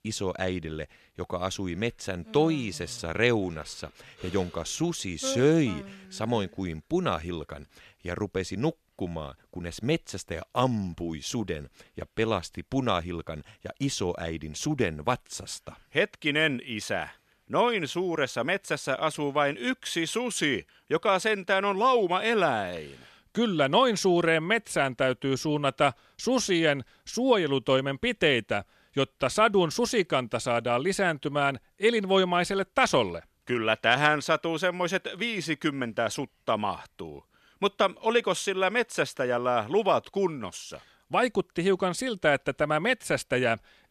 isoäidille, joka asui metsän toisessa reunassa ja jonka susi söi samoin kuin punahilkan ja rupesi nukkumaan, kunnes metsästä ampui suden ja pelasti punahilkan ja isoäidin suden vatsasta. Hetkinen isä, noin suuressa metsässä asuu vain yksi susi, joka sentään on lauma eläin. Kyllä noin suureen metsään täytyy suunnata susien suojelutoimenpiteitä jotta sadun susikanta saadaan lisääntymään elinvoimaiselle tasolle. Kyllä tähän satuu semmoiset 50 sutta mahtuu. Mutta oliko sillä metsästäjällä luvat kunnossa? Vaikutti hiukan siltä että tämä metsästäjä